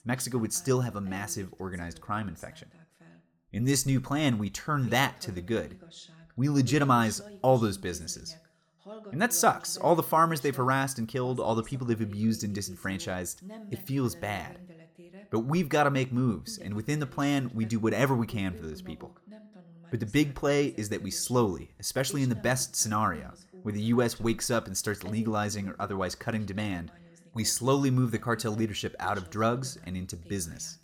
Mexico would still have a massive organized crime infection. In this new plan, we turn that to the good. We legitimize all those businesses. And that sucks. All the farmers they've harassed and killed, all the people they've abused and disenfranchised, it feels bad. But we've got to make moves, and within the plan, we do whatever we can for those people. But the big play is that we slowly, especially in the best scenario, where the US wakes up and starts legalizing or otherwise cutting demand, we slowly move the cartel leadership out of drugs and into business.